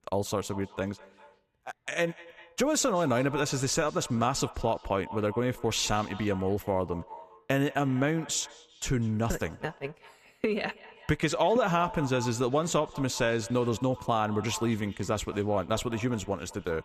all sorts of weird things. And Joe is you know so annoying about this is they set up this massive plot point where they're going to force Sam to be a mole for them. And it amounts to nothing. Nothing. Yeah. Because all that happens is, is that once Optimus says, no, there's no plan, we're just leaving because that's what they want. That's what the humans want us to do.